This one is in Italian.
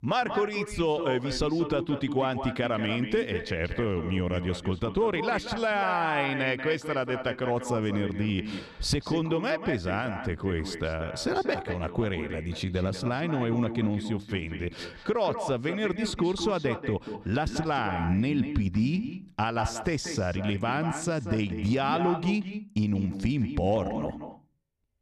Marco Rizzo eh, vi saluta tutti quanti caramente. E certo, è un mio radioascoltatore. La Schlein, eh, Questa l'ha detta Crozza venerdì. Secondo me è pesante questa. Sarà bella che è una querela, dici, della slime o è una che non si offende. Crozza venerdì scorso ha detto la slime nel PD. La stessa rilevanza dei dialoghi in un film porno